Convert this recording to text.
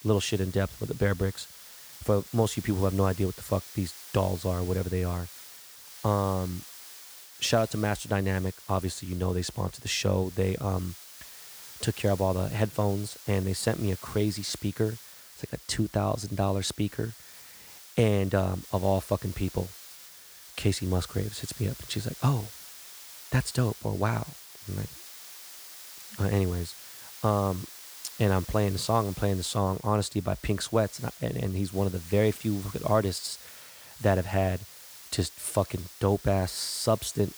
little shit in depth with the bear bricks for most of you people who have no idea what the fuck these dolls are, or whatever they are, um, shout out to Master Dynamic. Obviously, you know they sponsored the show. They um, took care of all the headphones and they sent me a crazy speaker. It's like a $2,000 speaker. And um, of all fucking people, Casey Musgraves hits me up and she's like, oh, that's dope or wow. I'm like, uh, anyways. Um, and i'm playing the song i'm playing the song honesty by pink sweats and, I, and, and he's one of the very few artists that have had just fucking dope-ass substance